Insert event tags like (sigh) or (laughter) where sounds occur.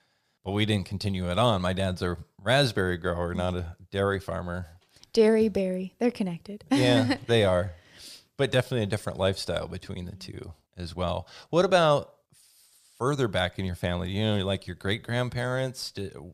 but we didn't continue it on my dad's a raspberry grower not a dairy farmer Dairy, berry, they're connected. (laughs) yeah, they are. But definitely a different lifestyle between the two as well. What about further back in your family? Do you know, like your great grandparents,